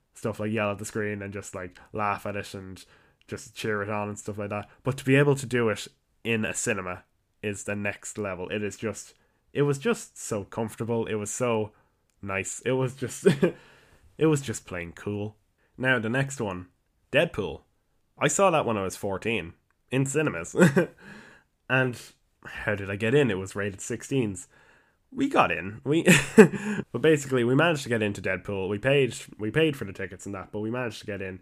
stuff like yell at the screen and just like laugh at it and just cheer it on and stuff like that. But to be able to do it in a cinema is the next level. It is just it was just so comfortable, it was so nice, it was just it was just plain cool. Now the next one, Deadpool. I saw that when I was 14 in cinemas and how did i get in it was rated 16s we got in we but basically we managed to get into deadpool we paid we paid for the tickets and that but we managed to get in